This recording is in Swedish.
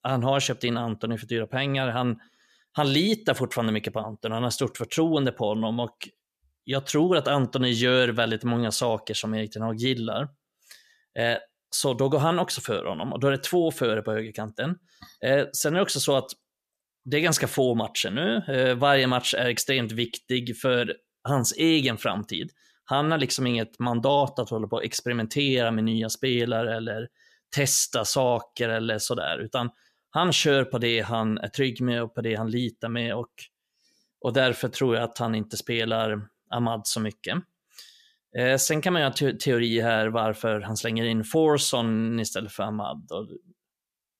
han har köpt in Antoni för dyra pengar. Han, han litar fortfarande mycket på Anton han har stort förtroende på honom. Och jag tror att Antoni gör väldigt många saker som Erik Denhag gillar. Så då går han också före honom och då är det två före på högerkanten. Sen är det också så att det är ganska få matcher nu. Varje match är extremt viktig för hans egen framtid. Han har liksom inget mandat att hålla på att experimentera med nya spelare eller testa saker eller sådär, utan han kör på det han är trygg med och på det han litar med och, och därför tror jag att han inte spelar Ahmad så mycket. Eh, sen kan man göra en teori här varför han slänger in Forson istället för Ahmad. Och